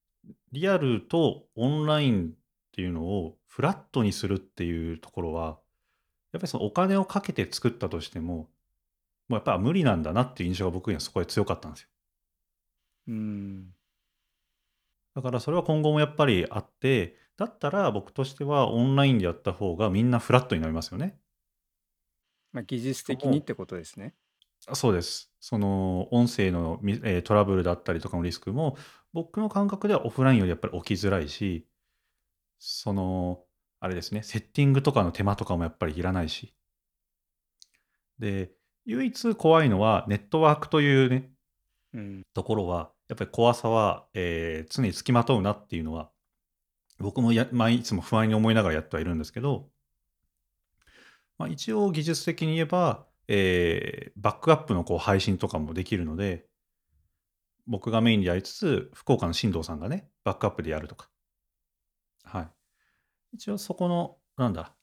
リアルとオンラインっていうのをフラットにするっていうところはやっぱりそのお金をかけて作ったとしても,もうやっぱり無理なんだなっていう印象が僕にはそこへ強かったんですようん。だからそれは今後もやっぱりあってだったら僕としてはオンラインでやった方がみんなフラットになりますよね。まあ、技術的にってことですね。そうですその音声のみ、えー、トラブルだったりとかのリスクも僕の感覚ではオフラインよりやっぱり起きづらいしそのあれですねセッティングとかの手間とかもやっぱりいらないしで唯一怖いのはネットワークというね、うん、ところはやっぱり怖さは、えー、常につきまとうなっていうのは僕もや、まあ、いつも不安に思いながらやってはいるんですけど、まあ、一応技術的に言えばえー、バックアップのこう配信とかもできるので、僕がメインでやりつつ、福岡の新藤さんがね、バックアップでやるとか、はい、一応そこの、なんだ